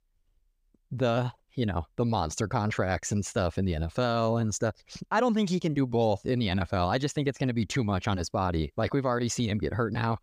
the you know the monster contracts and stuff in the NFL and stuff. I don't think he can do both in the NFL. I just think it's gonna be too much on his body. Like, we've already seen him get hurt. Now,